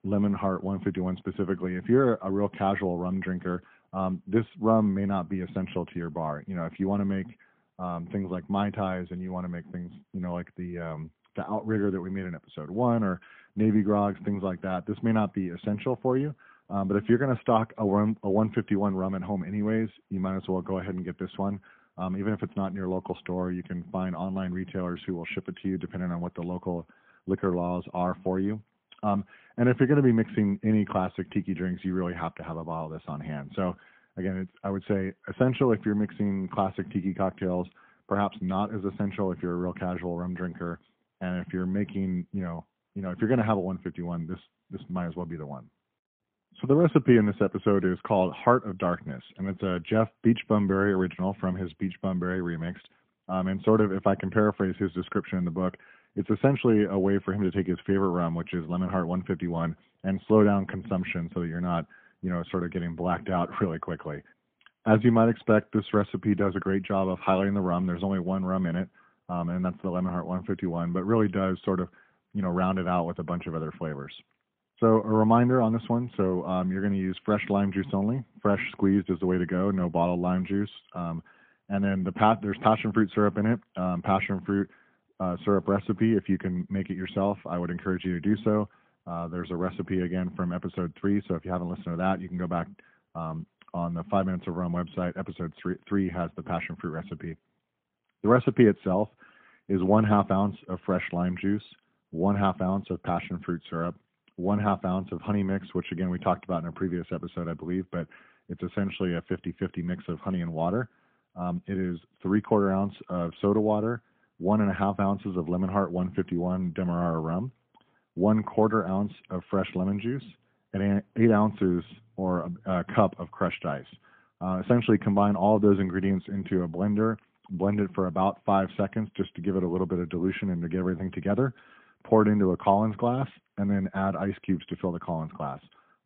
Lemonheart 151 specifically, if you're a real casual rum drinker. Um, this rum may not be essential to your bar. You know, if you want to make um, things like Mai Tais and you want to make things, you know, like the, um, the Outrigger that we made in episode one or Navy Grogs, things like that, this may not be essential for you. Um, but if you're going to stock a, rum, a 151 rum at home, anyways, you might as well go ahead and get this one. Um, even if it's not in your local store, you can find online retailers who will ship it to you depending on what the local liquor laws are for you. Um, and if you're going to be mixing any classic tiki drinks you really have to have a bottle of this on hand. So again it's I would say essential if you're mixing classic tiki cocktails, perhaps not as essential if you're a real casual rum drinker and if you're making, you know, you know if you're going to have a 151 this this might as well be the one. So the recipe in this episode is called Heart of Darkness and it's a Jeff Beach Bunbury original from his Beach Bumberry remixed. Um, and sort of if I can paraphrase his description in the book it's essentially a way for him to take his favorite rum which is lemon heart 151 and slow down consumption so that you're not you know sort of getting blacked out really quickly as you might expect this recipe does a great job of highlighting the rum there's only one rum in it um, and that's the lemon heart 151 but really does sort of you know round it out with a bunch of other flavors so a reminder on this one so um, you're going to use fresh lime juice only fresh squeezed is the way to go no bottled lime juice um, and then the pat there's passion fruit syrup in it um, passion fruit uh, syrup recipe. If you can make it yourself, I would encourage you to do so. Uh, there's a recipe again from episode three. So if you haven't listened to that, you can go back um, on the Five Minutes of Rum website. Episode three, three has the passion fruit recipe. The recipe itself is one half ounce of fresh lime juice, one half ounce of passion fruit syrup, one half ounce of honey mix, which again we talked about in a previous episode, I believe, but it's essentially a 50 50 mix of honey and water. Um, it is three quarter ounce of soda water. One and a half ounces of Lemon Heart 151 Demerara rum, one quarter ounce of fresh lemon juice, and eight ounces or a, a cup of crushed ice. Uh, essentially, combine all of those ingredients into a blender, blend it for about five seconds just to give it a little bit of dilution and to get everything together. Pour it into a Collins glass, and then add ice cubes to fill the Collins glass.